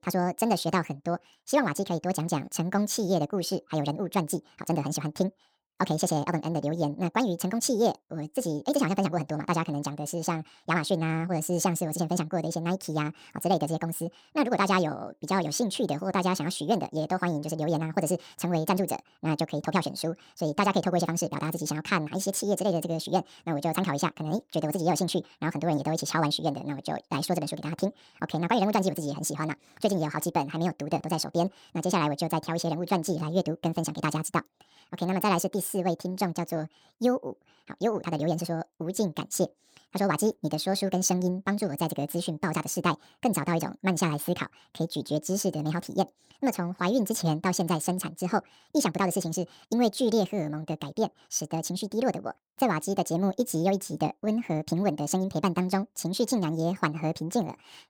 他说真的学到很多，希望瓦基可以多讲讲成功企业的故事还有人物传记。好，真的很喜欢听。OK，谢谢 Alvin N 的留言。那关于成功企业，我自己诶，之前好像分享过很多嘛，大家可能讲的是像亚马逊啊，或者是像是我之前分享过的一些 Nike 呀啊之类的这些公司。那如果大家有比较有兴趣的，或大家想要许愿的，也都欢迎就是留言啊，或者是成为赞助者。那就可以投票选书，所以大家可以透过一些方式表达自己想要看哪一些企业之类的这个许愿。那我就参考一下，可能诶觉得我自己也有兴趣，然后很多人也都一起敲完许愿的，那我就来说这本书给大家听。OK，那关于人物传记，我自己也很喜欢啊，最近也有好几本还没有读的，都在手边。那接下来我就再挑一些人物传记来阅读跟分享给大家知道。OK，那么再来是第四位听众，叫做优5好，U 五他的留言是说无尽感谢，他说瓦基，你的说书跟声音帮助我在这个资讯爆炸的时代，更找到一种慢下来思考，可以咀嚼知识的美好体验。那么从怀孕之前到现在生产之后，意想不到的事情是因为剧烈荷尔蒙的改变，使得情绪低落的我。在瓦基的节目一集又一集的温和平稳的声音陪伴当中，情绪竟然也缓和平静了